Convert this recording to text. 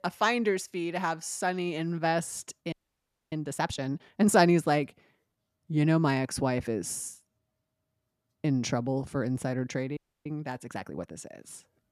a finder's fee to have sunny invest in deception. and sunny's like, you know, my ex-wife is in trouble for insider trading. that's exactly what this is.